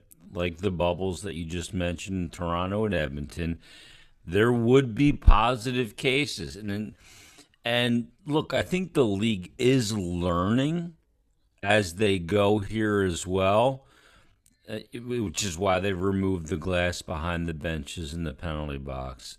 like the bubbles that you just mentioned in Toronto and Edmonton, there would be positive cases. And and look, I think the league is learning as they go here as well, which is why they removed the glass behind the benches in the penalty box